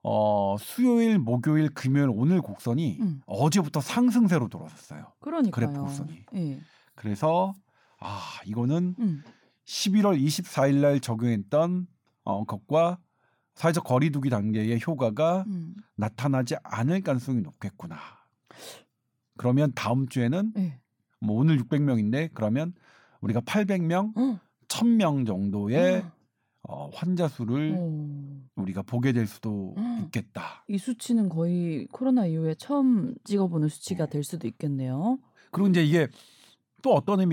어~ 수요일 목요일 금요일 오늘 곡선이 응. 어제부터 상승세로 돌아섰어요 그래프 곡선이 예. 그래서 아~ 이거는 응. (11월 24일날) 적용했던 어, 것과 사회적 거리두기 단계의 효과가 응. 나타나지 않을 가능성이 높겠구나 그러면 다음 주에는 예. 뭐~ 오늘 (600명인데) 그러면 우리가 (800명) 응. (1000명) 정도의 응. 환자 수를 오. 우리가 보게 될 수도 있겠다. 이 수치는 거의 코로나 이후에 처음 찍어보는 수치가 오. 될 수도 있겠네요. 그리고 이제 이게 또 어떤